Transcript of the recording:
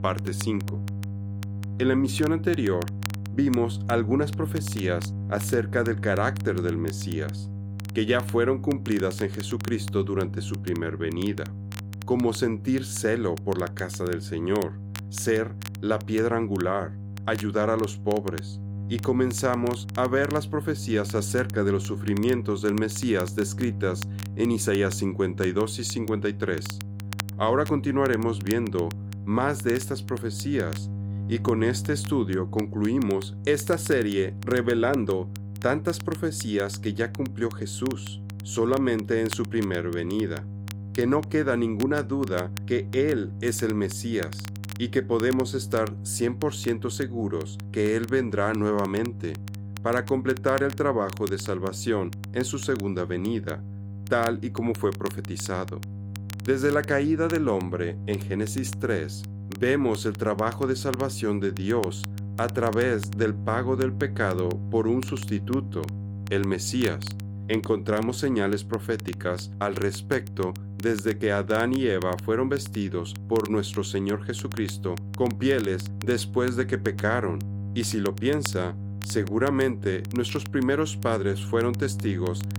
Parte 5. En la emisión anterior vimos algunas profecías acerca del carácter del Mesías, que ya fueron cumplidas en Jesucristo durante su primer venida, como sentir celo por la casa del Señor ser la piedra angular, ayudar a los pobres, y comenzamos a ver las profecías acerca de los sufrimientos del Mesías descritas en Isaías 52 y 53. Ahora continuaremos viendo más de estas profecías, y con este estudio concluimos esta serie, revelando tantas profecías que ya cumplió Jesús, solamente en su primer venida, que no queda ninguna duda que Él es el Mesías, y que podemos estar 100% seguros que Él vendrá nuevamente para completar el trabajo de salvación en su segunda venida, tal y como fue profetizado. Desde la caída del hombre en Génesis 3, vemos el trabajo de salvación de Dios a través del pago del pecado por un sustituto, el Mesías encontramos señales proféticas al respecto desde que Adán y Eva fueron vestidos por nuestro Señor Jesucristo con pieles después de que pecaron. Y si lo piensa, seguramente nuestros primeros padres fueron testigos